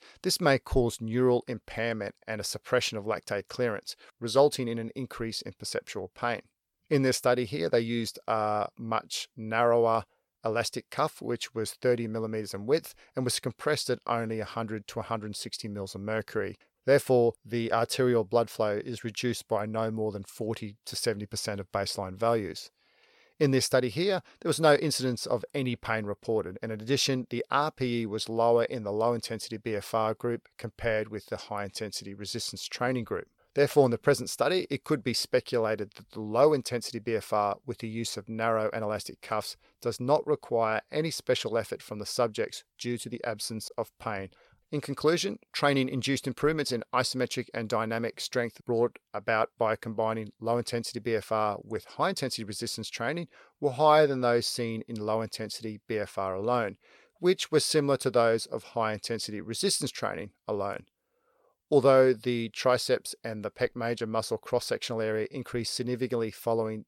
this may cause neural impairment and a suppression of lactate clearance, resulting in an increase in perceptual pain. In this study here, they used a much narrower elastic cuff, which was 30 millimeters in width and was compressed at only 100 to 160 mils of mercury. Therefore, the arterial blood flow is reduced by no more than 40 to 70 percent of baseline values. In this study, here, there was no incidence of any pain reported, and in addition, the RPE was lower in the low intensity BFR group compared with the high intensity resistance training group. Therefore, in the present study, it could be speculated that the low intensity BFR with the use of narrow and elastic cuffs does not require any special effort from the subjects due to the absence of pain. In conclusion, training induced improvements in isometric and dynamic strength brought about by combining low intensity BFR with high intensity resistance training were higher than those seen in low intensity BFR alone, which were similar to those of high intensity resistance training alone. Although the triceps and the pec major muscle cross sectional area increased significantly following